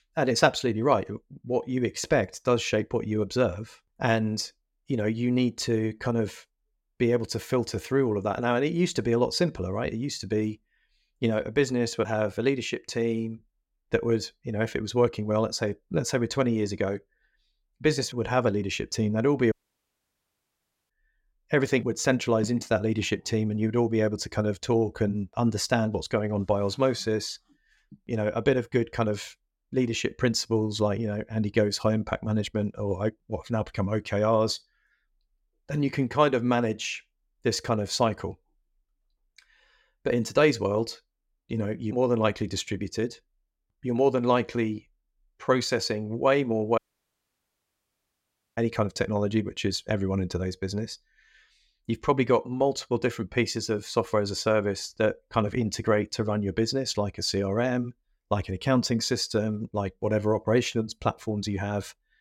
and it's absolutely right. what you expect does shape what you observe. and, you know, you need to kind of be able to filter through all of that now. and I mean, it used to be a lot simpler, right? it used to be, you know, a business would have a leadership team that was, you know, if it was working well, let's say, let's say we're 20 years ago, business would have a leadership team. that would all be everything would centralize into that leadership team and you'd all be able to kind of talk and understand what's going on by osmosis. you know, a bit of good kind of leadership principles like you know andy goes high impact management or what have now become okrs then you can kind of manage this kind of cycle but in today's world you know you're more than likely distributed you're more than likely processing way more way got any kind of technology which is everyone in today's business you've probably got multiple different pieces of software as a service that kind of integrate to run your business like a crm like an accounting system, like whatever operations platforms you have.